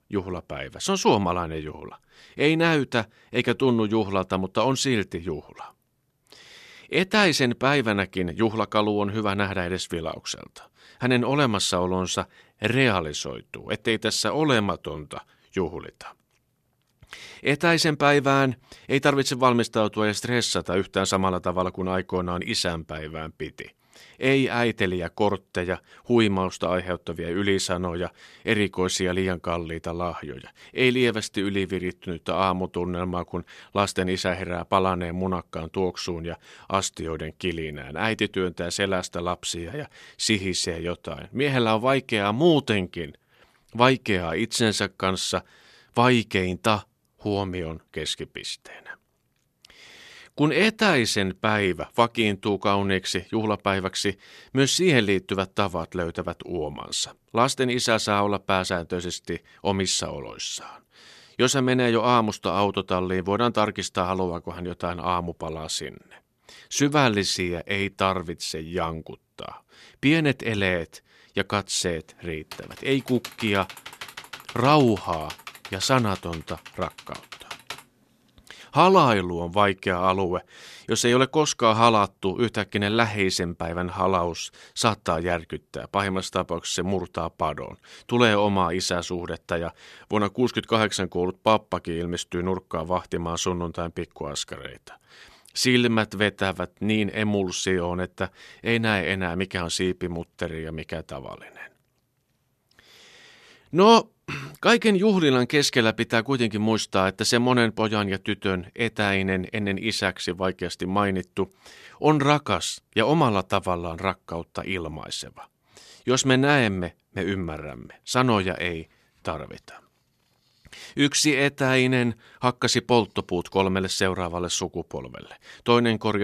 juhlapäivä. Se on suomalainen juhla. Ei näytä eikä tunnu juhlalta, mutta on silti juhla. Etäisen päivänäkin juhlakalu on hyvä nähdä edes vilaukselta. Hänen olemassaolonsa realisoituu, ettei tässä olematonta juhlita. Etäisen päivään ei tarvitse valmistautua ja stressata yhtään samalla tavalla kuin aikoinaan isänpäivään piti. Ei äiteliä kortteja, huimausta aiheuttavia ylisanoja, erikoisia liian kalliita lahjoja. Ei lievästi ylivirittynyttä aamutunnelmaa, kun lasten isä herää palaneen munakkaan tuoksuun ja astioiden kilinään. Äiti työntää selästä lapsia ja sihisee jotain. Miehellä on vaikeaa muutenkin, vaikeaa itsensä kanssa, vaikeinta huomion keskipisteenä. Kun etäisen päivä vakiintuu kauniiksi juhlapäiväksi, myös siihen liittyvät tavat löytävät uomansa. Lasten isä saa olla pääsääntöisesti omissa oloissaan. Jos hän menee jo aamusta autotalliin, voidaan tarkistaa, haluaako hän jotain aamupalaa sinne. Syvällisiä ei tarvitse jankuttaa. Pienet eleet ja katseet riittävät. Ei kukkia, rauhaa ja sanatonta rakkautta. Halailu on vaikea alue. Jos ei ole koskaan halattu, yhtäkkiä läheisen päivän halaus saattaa järkyttää. Pahimmassa tapauksessa se murtaa padon. Tulee omaa isäsuhdetta ja vuonna 1968 kuulut pappakin ilmestyy nurkkaan vahtimaan sunnuntain pikkuaskareita. Silmät vetävät niin emulsioon, että ei näe enää mikä on siipimutteri ja mikä tavallinen. No, kaiken juhlinan keskellä pitää kuitenkin muistaa, että se monen pojan ja tytön etäinen ennen isäksi vaikeasti mainittu on rakas ja omalla tavallaan rakkautta ilmaiseva. Jos me näemme, me ymmärrämme. Sanoja ei tarvita. Yksi etäinen hakkasi polttopuut kolmelle seuraavalle sukupolvelle. Toinen